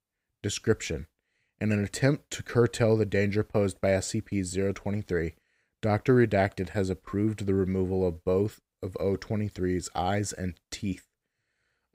Description in an attempt to curtail the danger posed by SCP-023, Dr. Redacted has approved the removal of both of O23's eyes and teeth.